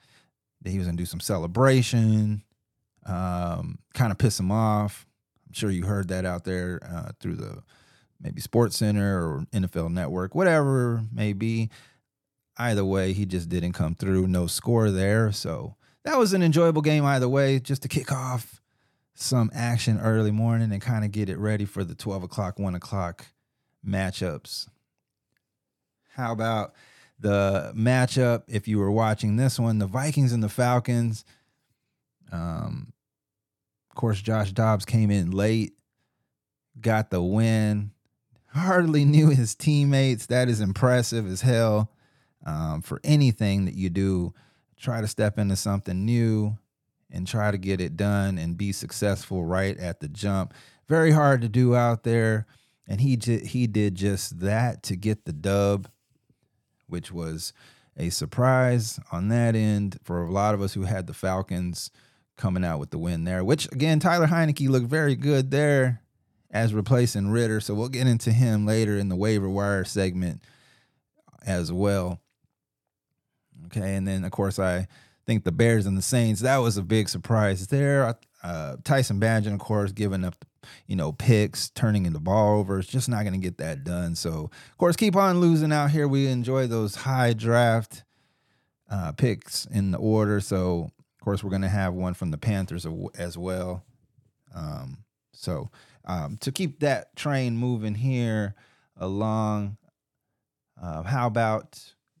that he was gonna do some celebration, um, kind of piss him off. I'm sure you heard that out there uh, through the maybe Sports Center or NFL Network, whatever may be. Either way, he just didn't come through. No score there. So that was an enjoyable game either way, just to kick off some action early morning and kind of get it ready for the 12 o'clock 1 o'clock matchups how about the matchup if you were watching this one the vikings and the falcons um of course josh dobbs came in late got the win hardly knew his teammates that is impressive as hell um, for anything that you do try to step into something new and try to get it done and be successful right at the jump. Very hard to do out there, and he j- he did just that to get the dub, which was a surprise on that end for a lot of us who had the Falcons coming out with the win there. Which again, Tyler Heineke looked very good there as replacing Ritter. So we'll get into him later in the waiver wire segment as well. Okay, and then of course I think The Bears and the Saints that was a big surprise there. Uh, Tyson Badger, of course, giving up you know picks turning into ball overs, just not going to get that done. So, of course, keep on losing out here. We enjoy those high draft uh picks in the order. So, of course, we're going to have one from the Panthers as well. Um, so, um, to keep that train moving here along, uh, how about?